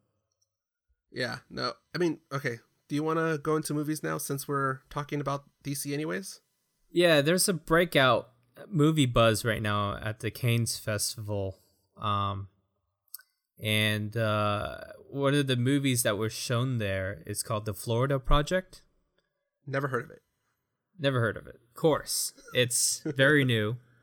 Yeah, no. I mean, okay. Do you want to go into movies now since we're talking about DC, anyways? Yeah, there's a breakout movie buzz right now at the Keynes Festival. Um, and uh, one of the movies that were shown there is called The Florida Project. Never heard of it. Never heard of it. Of course, it's very new.